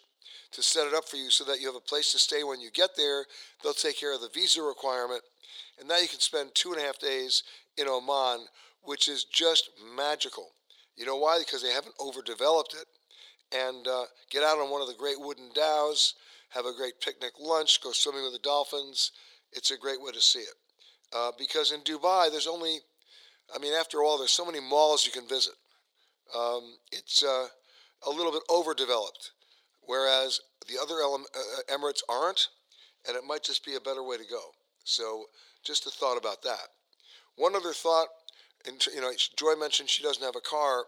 to set it up for you so that you have a place to stay when you get there. They'll take care of the visa requirement. And now you can spend two and a half days in Oman, which is just magical. You know why? Because they haven't overdeveloped it. And uh, get out on one of the great wooden dhows, have a great picnic lunch, go swimming with the dolphins. It's a great way to see it. Uh, because in Dubai, there's only i mean, after all, there's so many malls you can visit. Um, it's uh, a little bit overdeveloped, whereas the other ele- uh, emirates aren't, and it might just be a better way to go. so just a thought about that. one other thought, and, you know, joy mentioned she doesn't have a car.